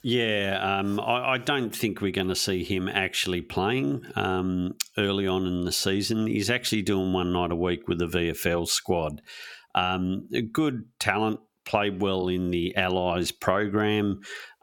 Yeah, um, I, I don't think we're going to see him actually playing um, early on in the season. He's actually doing one night a week with the VFL squad. Um, a good talent, played well in the Allies program.